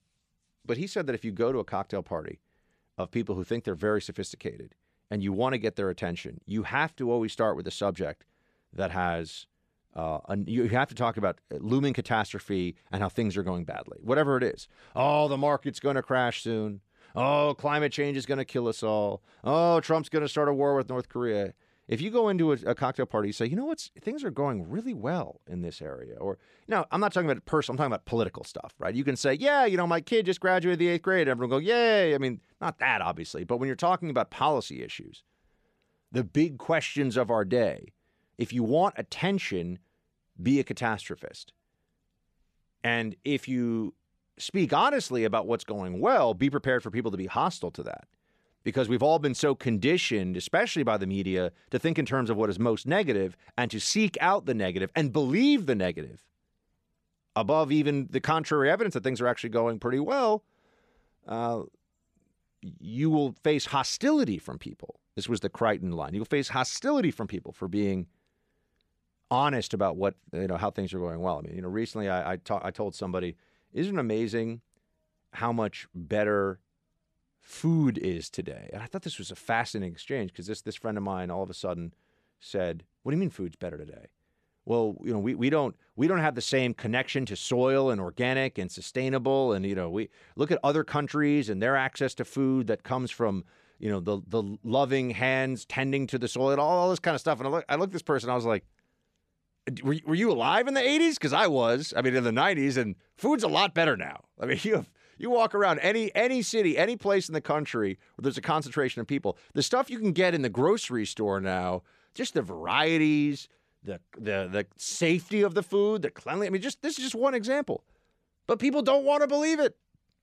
but he said that if you go to a cocktail party of people who think they're very sophisticated and you want to get their attention you have to always start with a subject that has uh, and you have to talk about looming catastrophe and how things are going badly. Whatever it is, oh, the market's going to crash soon. Oh, climate change is going to kill us all. Oh, Trump's going to start a war with North Korea. If you go into a, a cocktail party, say, you know what, things are going really well in this area. Or, now, I'm not talking about personal. I'm talking about political stuff, right? You can say, yeah, you know, my kid just graduated the eighth grade. Everyone go, yay! I mean, not that obviously, but when you're talking about policy issues, the big questions of our day. If you want attention, be a catastrophist. And if you speak honestly about what's going well, be prepared for people to be hostile to that. Because we've all been so conditioned, especially by the media, to think in terms of what is most negative and to seek out the negative and believe the negative above even the contrary evidence that things are actually going pretty well. Uh, you will face hostility from people. This was the Crichton line. You'll face hostility from people for being. Honest about what you know how things are going well. I mean, you know, recently I I, talk, I told somebody, isn't it amazing how much better food is today? And I thought this was a fascinating exchange because this this friend of mine all of a sudden said, What do you mean food's better today? Well, you know, we, we don't we don't have the same connection to soil and organic and sustainable. And you know, we look at other countries and their access to food that comes from, you know, the the loving hands tending to the soil and all, all this kind of stuff. And I look I looked at this person, I was like, were you alive in the 80s? Because I was. I mean, in the 90s, and food's a lot better now. I mean, you you walk around any any city, any place in the country where there's a concentration of people, the stuff you can get in the grocery store now, just the varieties, the the the safety of the food, the cleanliness. I mean, just this is just one example. But people don't want to believe it.